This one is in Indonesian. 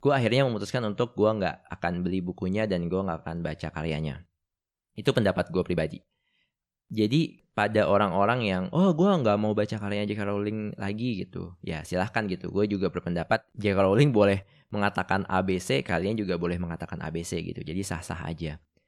Gue akhirnya memutuskan untuk gue nggak akan beli bukunya dan gue nggak akan baca karyanya. Itu pendapat gue pribadi. Jadi pada orang-orang yang oh gue nggak mau baca karyanya J.K Rowling lagi gitu ya silahkan gitu gue juga berpendapat J.K Rowling boleh mengatakan ABC kalian juga boleh mengatakan ABC gitu jadi sah-sah aja